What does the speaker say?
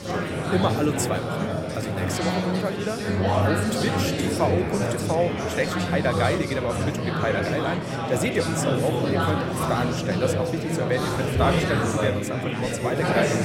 immer alle zwei Wochen, also nächste genau. Woche Montag wieder auf Twitch TV.tv heidergeil. Ihr geht aber auf Twitch und gebt heidergeil ein. Da seht ihr uns dann auch und ihr könnt auch Fragen stellen. Das ist auch wichtig zu erwähnen. Ihr könnt Fragen stellen und die werden uns dann von den Mods